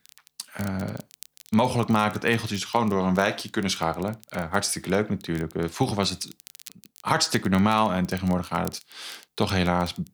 uh, mogelijk maken dat egeltjes gewoon door een wijkje kunnen schakelen. Uh, hartstikke leuk natuurlijk. Uh, vroeger was het hartstikke normaal. En tegenwoordig gaat het toch helaas